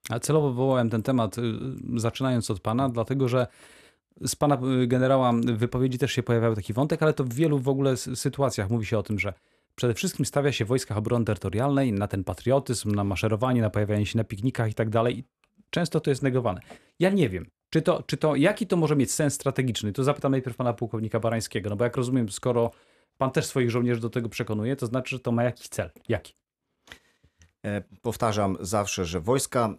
A celowo wywołałem ten temat, zaczynając od pana, dlatego że z pana generała wypowiedzi też się pojawiał taki wątek, ale to w wielu w ogóle sytuacjach mówi się o tym, że przede wszystkim stawia się w wojskach obrony terytorialnej na ten patriotyzm, na maszerowanie, na pojawianie się na piknikach i tak dalej. Często to jest negowane. Ja nie wiem, czy to, czy to, jaki to może mieć sens strategiczny, To zapytam najpierw pana pułkownika Barańskiego, no bo jak rozumiem, skoro pan też swoich żołnierzy do tego przekonuje, to znaczy, że to ma jakiś cel. Jaki? Powtarzam zawsze, że wojska